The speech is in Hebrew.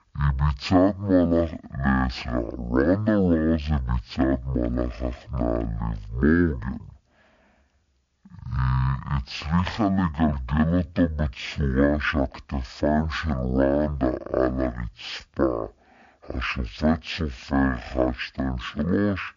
היא ביצעה את מהלך... סליחה, רונדה ראוזי ביצעה את מהלך הכנעה ליב מורגן היא הצליחה לגלגל אותה בצורה שהכתפיים של רונדה על הרצפה השופט סופר